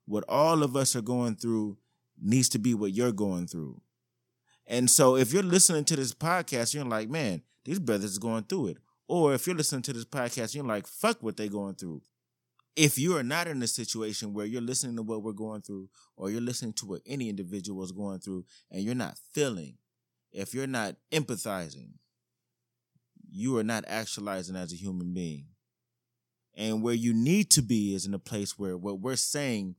what all of us are going through needs to be what you're going through and so if you're listening to this podcast you're like man these brothers are going through it or if you're listening to this podcast you're like fuck what they going through if you're not in a situation where you're listening to what we're going through or you're listening to what any individual is going through and you're not feeling if you're not empathizing you are not actualizing as a human being and where you need to be is in a place where what we're saying